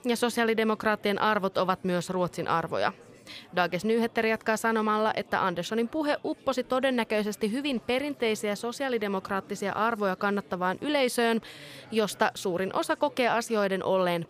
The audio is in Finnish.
ja sosiaalidemokraattien arvot ovat myös Ruotsin arvoja. Dages Nyheter jatkaa sanomalla, että Anderssonin puhe upposi todennäköisesti hyvin perinteisiä sosiaalidemokraattisia arvoja kannattavaan yleisöön, josta suurin osa kokee asioiden olleen